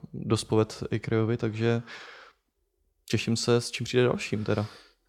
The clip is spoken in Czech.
dospoved i krajovi, takže těším se, s čím přijde dalším teda.